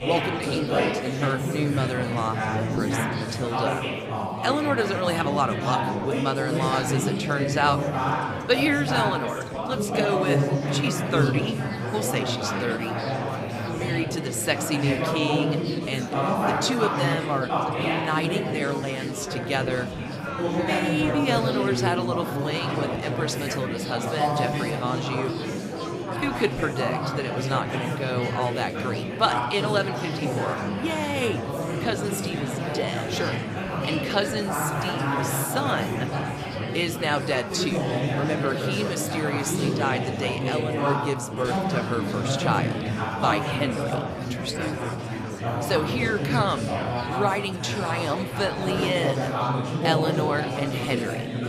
Welcome to England and her new mother in law, Empress Matilda. Eleanor doesn't really have a lot of luck with mother in laws, as it turns out. But here's Eleanor. Let's go with she's 30. We'll say she's 30. Married to the sexy new king. And the two of them are uniting their lands together. Maybe Eleanor's had a little fling with Empress Matilda's husband, Geoffrey of Anjou. Who could predict that it was not gonna go all that great? But in 1154, yay, Cousin Steve is dead. Sure. And Cousin Steve's son is now dead too. Remember, he mysteriously died the day Eleanor gives birth to her first child huh. by Henry. Interesting. So here come, riding triumphantly in, Eleanor and Henry.